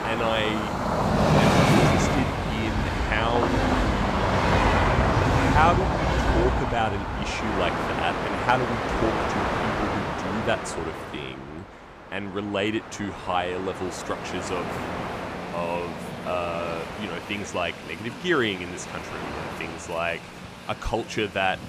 and I. I'm interested in how we how do we talk about an issue like that and how do we talk to people who do that sort of thing and relate it to higher level structures of of uh you know things like negative gearing in this country and things like a culture that